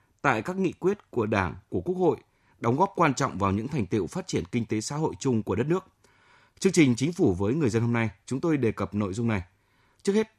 tại các nghị quyết của Đảng, của Quốc hội, đóng góp quan trọng vào những thành tựu phát triển kinh tế xã hội chung của đất nước. Chương trình chính phủ với người dân hôm nay, chúng tôi đề cập nội dung này trước hết